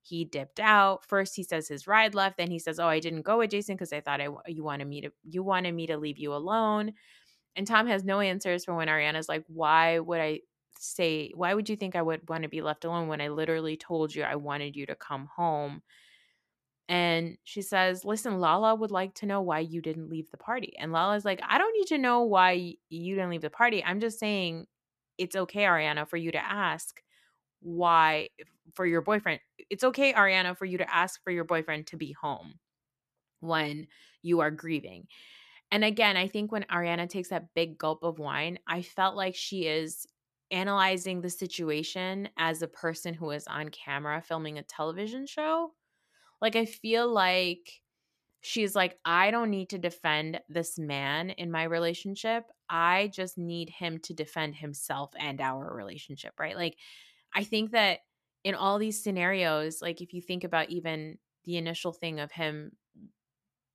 he dipped out first. He says his ride left, then he says, "Oh, I didn't go with Jason because I thought I you wanted me to you wanted me to leave you alone." And Tom has no answers for when Ariana's like, "Why would I say? Why would you think I would want to be left alone when I literally told you I wanted you to come home?" and she says listen lala would like to know why you didn't leave the party and lala's like i don't need to know why you didn't leave the party i'm just saying it's okay ariana for you to ask why for your boyfriend it's okay ariana for you to ask for your boyfriend to be home when you are grieving and again i think when ariana takes that big gulp of wine i felt like she is analyzing the situation as a person who is on camera filming a television show like, I feel like she's like, I don't need to defend this man in my relationship. I just need him to defend himself and our relationship, right? Like, I think that in all these scenarios, like, if you think about even the initial thing of him